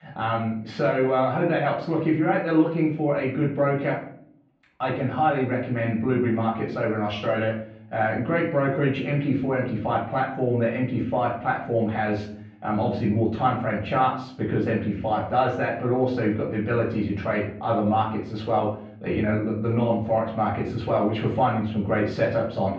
Um, so I uh, hope that helps. Look, if you're out there looking for a good broker, I can highly recommend Blueberry Markets over in Australia. Uh, great brokerage, MT4, MT5 platform. The MT5 platform has. Um, obviously more time frame charts because mt5 does that but also you've got the ability to trade other markets as well you know the non forex markets as well which we're finding some great setups on